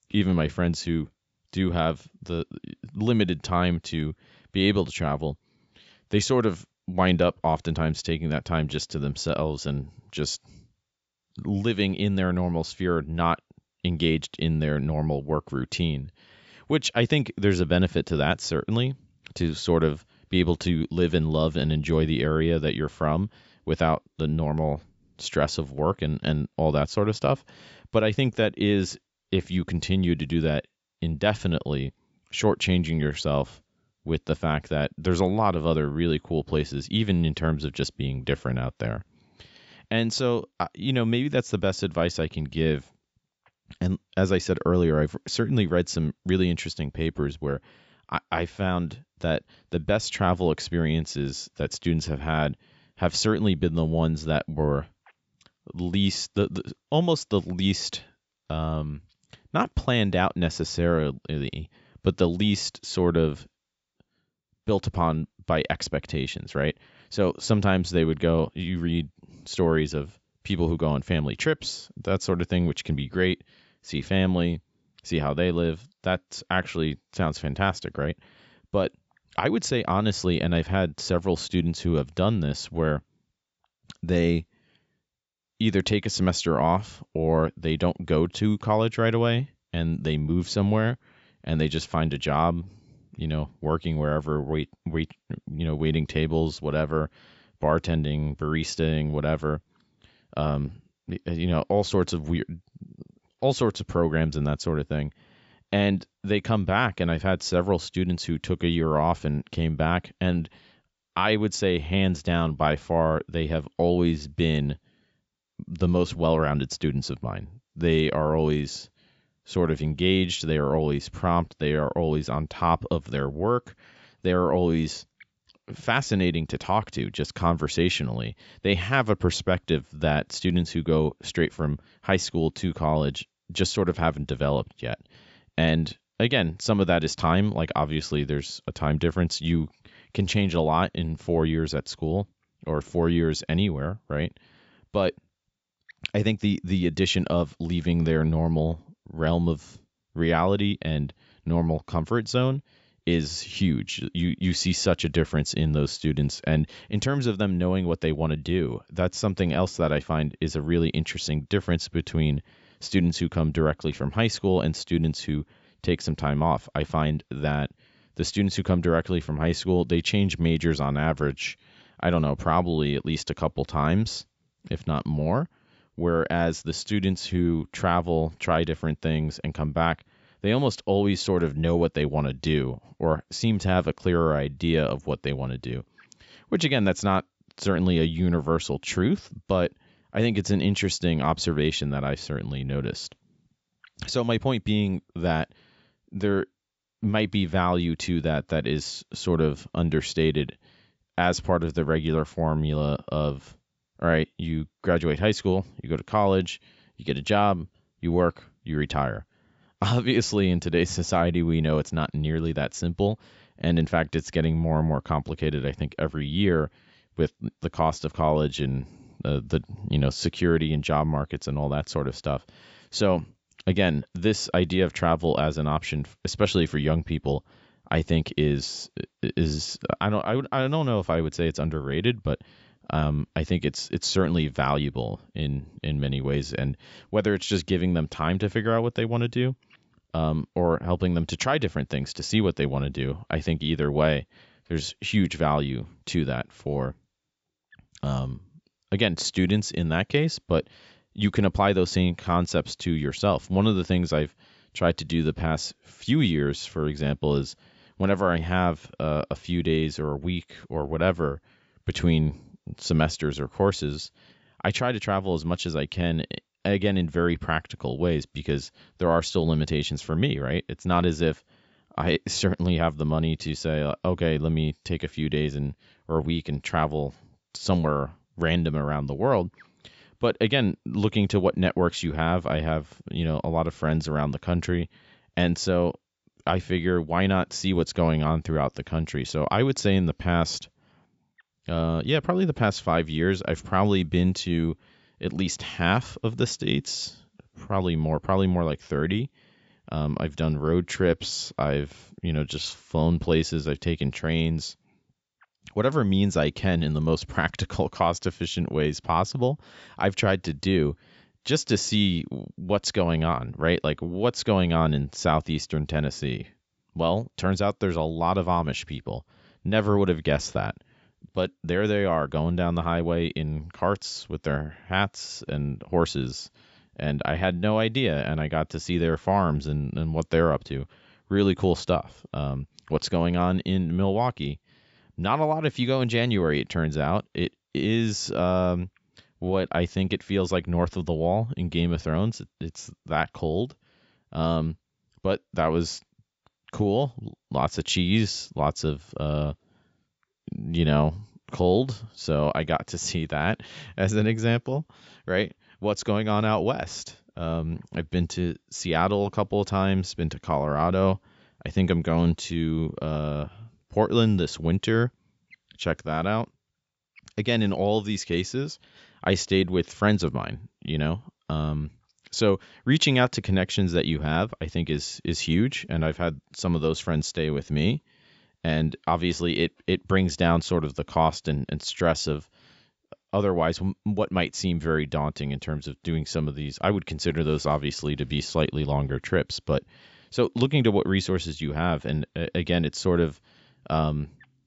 even my friends who do have the limited time to be able to travel, they sort of wind up oftentimes taking that time just to themselves and just living in their normal sphere, not engaged in their normal work routine. Which I think there's a benefit to that, certainly, to sort of be able to live and love and enjoy the area that you're from without the normal stress of work and and all that sort of stuff. But I think that is if you continue to do that indefinitely, shortchanging yourself with the fact that there's a lot of other really cool places, even in terms of just being different out there. And so you know maybe that's the best advice I can give. And as I said earlier, I've certainly read some really interesting papers where I found that the best travel experiences that students have had have certainly been the ones that were least, the, the, almost the least, um, not planned out necessarily, but the least sort of built upon by expectations, right? So sometimes they would go, you read stories of people who go on family trips, that sort of thing, which can be great see family see how they live that actually sounds fantastic right but i would say honestly and i've had several students who have done this where they either take a semester off or they don't go to college right away and they move somewhere and they just find a job you know working wherever wait, wait you know waiting tables whatever bartending baristaing whatever um, you know all sorts of weird all sorts of programs and that sort of thing. And they come back, and I've had several students who took a year off and came back. And I would say, hands down, by far, they have always been the most well rounded students of mine. They are always sort of engaged. They are always prompt. They are always on top of their work. They are always fascinating to talk to just conversationally they have a perspective that students who go straight from high school to college just sort of haven't developed yet and again some of that is time like obviously there's a time difference you can change a lot in 4 years at school or 4 years anywhere right but i think the the addition of leaving their normal realm of reality and normal comfort zone is huge. You you see such a difference in those students and in terms of them knowing what they want to do. That's something else that I find is a really interesting difference between students who come directly from high school and students who take some time off. I find that the students who come directly from high school, they change majors on average, I don't know, probably at least a couple times, if not more, whereas the students who travel, try different things and come back they almost always sort of know what they want to do or seem to have a clearer idea of what they want to do which again that's not certainly a universal truth but i think it's an interesting observation that i certainly noticed so my point being that there might be value to that that is sort of understated as part of the regular formula of all right you graduate high school you go to college you get a job you work you retire obviously in today's society we know it's not nearly that simple and in fact it's getting more and more complicated i think every year with the cost of college and uh, the you know security and job markets and all that sort of stuff so again this idea of travel as an option especially for young people i think is is i don't i, would, I don't know if i would say it's underrated but um, i think it's it's certainly valuable in, in many ways and whether it's just giving them time to figure out what they want to do um, or helping them to try different things to see what they want to do. I think either way, there's huge value to that for, um, again, students in that case, but you can apply those same concepts to yourself. One of the things I've tried to do the past few years, for example, is whenever I have a, a few days or a week or whatever between semesters or courses, I try to travel as much as I can again in very practical ways because there are still limitations for me right it's not as if I certainly have the money to say okay let me take a few days and or a week and travel somewhere random around the world but again looking to what networks you have I have you know a lot of friends around the country and so I figure why not see what's going on throughout the country so I would say in the past uh, yeah probably the past five years I've probably been to, at least half of the states, probably more, probably more like 30. Um, I've done road trips. I've, you know, just flown places. I've taken trains, whatever means I can in the most practical, cost efficient ways possible. I've tried to do just to see what's going on, right? Like what's going on in southeastern Tennessee? Well, turns out there's a lot of Amish people. Never would have guessed that. But there they are going down the highway in carts with their hats and horses. And I had no idea. And I got to see their farms and, and what they're up to. Really cool stuff. Um, what's going on in Milwaukee? Not a lot if you go in January, it turns out. It is um, what I think it feels like north of the wall in Game of Thrones. It's that cold. Um, but that was cool. Lots of cheese, lots of. Uh, you know, cold. so I got to see that as an example, right? What's going on out west? Um, I've been to Seattle a couple of times, been to Colorado. I think I'm going to uh, Portland this winter. Check that out. Again, in all of these cases, I stayed with friends of mine, you know. Um, so reaching out to connections that you have, I think is is huge. and I've had some of those friends stay with me and obviously it, it brings down sort of the cost and, and stress of otherwise what might seem very daunting in terms of doing some of these i would consider those obviously to be slightly longer trips but so looking to what resources you have and again it's sort of um,